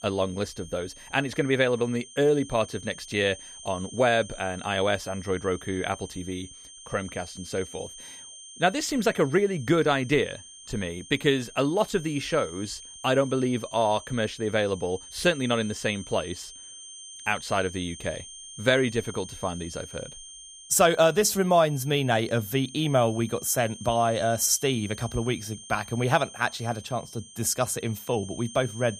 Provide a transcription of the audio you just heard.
a long list of those, and it's going to be available in the early part of next year on web and iOS, Android, Roku, Apple TV, Chromecast, and so forth. Now, this seems like a really good idea to me because a lot of these shows I don't believe are commercially available. Certainly not in the same place outside of the UK. Very difficult to find these. I've heard. So uh, this reminds me, Nate, of the email we got sent by uh, Steve a couple of weeks back, and we haven't actually had a chance to discuss it in full. But we've both read